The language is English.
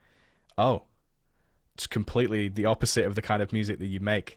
"Oh, it's completely the opposite of the kind of music that you make."